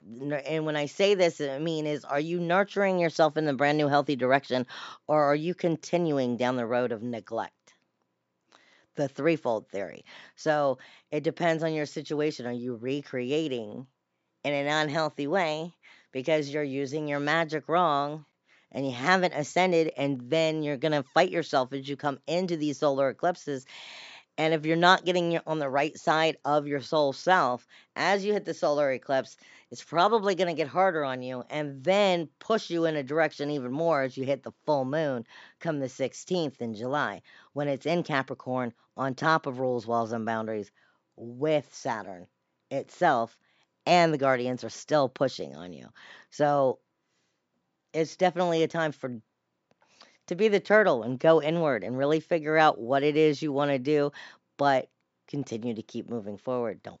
and when i say this i mean is are you nurturing yourself in the brand new healthy direction or are you continuing down the road of neglect the threefold theory so it depends on your situation are you recreating in an unhealthy way because you're using your magic wrong and you haven't ascended and then you're going to fight yourself as you come into these solar eclipses and if you're not getting on the right side of your soul self as you hit the solar eclipse, it's probably going to get harder on you and then push you in a direction even more as you hit the full moon come the 16th in July when it's in Capricorn on top of rules, walls, and boundaries with Saturn itself. And the guardians are still pushing on you. So it's definitely a time for. To be the turtle and go inward and really figure out what it is you want to do, but continue to keep moving forward.